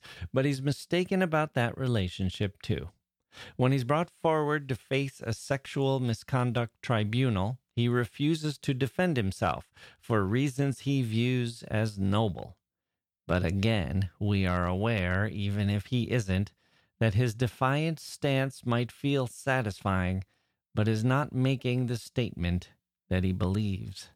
but he's mistaken about that relationship too. When he's brought forward to face a sexual misconduct tribunal, he refuses to defend himself for reasons he views as noble. But again, we are aware, even if he isn't, that his defiant stance might feel satisfying, but is not making the statement that he believes